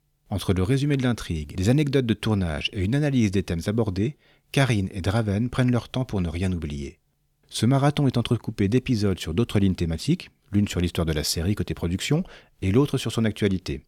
Entre le résumé de l'intrigue, des anecdotes de tournage et une analyse des thèmes abordés, Karine et Draven prennent leur temps pour ne rien oublier. Ce marathon est entrecoupé d'épisodes sur d'autres lignes thématiques, l'une sur l'histoire de la série côté production et l'autre sur son actualité.